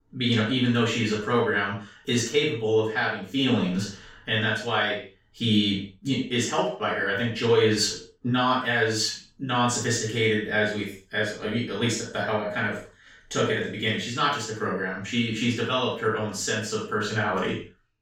you know, even though she is a program, is capable of having feelings, and that's why he is helped by her. I think Joy is not as non-sophisticated as we, as at least how I kind of took it at the beginning. She's not just a program. She she's developed her own sense of personality.